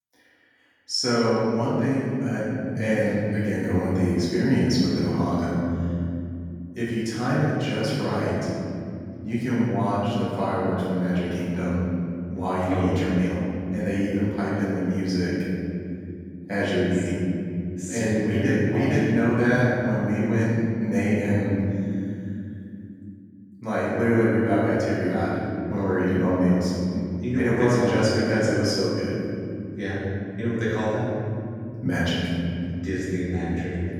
So one thing uh, and again going with the experience with Ohana, if you time it just right. You can watch the fireworks from Magic Kingdom while you oh, eat yeah. your meal, and they even pipe in the music as you're eating. S- and we didn't and we didn't know that when we went, Nate and, and like literally we about got teary eyed when we were eating our meals. You know and what it they wasn't call just it right because there? it was so good. Yeah, you know what they call that? Magic Disney magic.